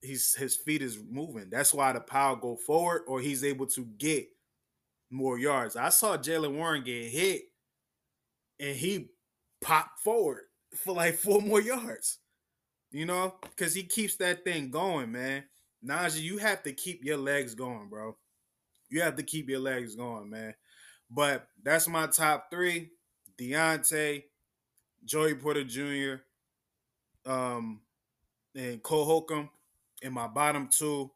he's his feet is moving. That's why the power go forward, or he's able to get more yards. I saw Jalen Warren get hit, and he popped forward for like four more yards. You know, because he keeps that thing going, man. Najee, you have to keep your legs going, bro. You have to keep your legs going, man. But that's my top three: Deontay, Joey Porter Jr. Um and Cole Holcomb in my bottom two